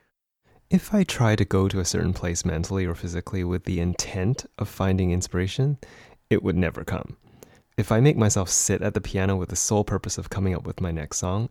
If I try to go to a certain place mentally or physically with the intent of finding inspiration, it would never come. If I make myself sit at the piano with the sole purpose of coming up with my next song,